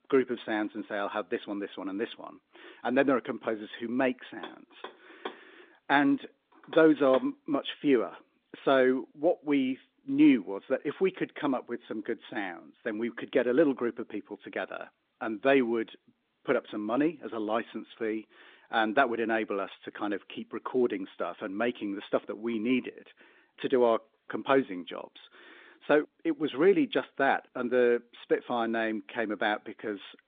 group of sounds and say, I'll have this one, this one, and this one. And then there are composers who make sounds. And those are m- much fewer. So, what we th- knew was that if we could come up with some good sounds, then we could get a little group of people together and they would put up some money as a license fee. And that would enable us to kind of keep recording stuff and making the stuff that we needed to do our composing jobs. so it was really just that, and the spitfire name came about because